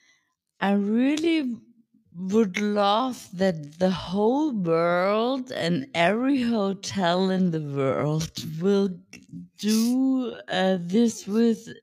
i really would love that the whole world and every hotel in the world will do uh, this with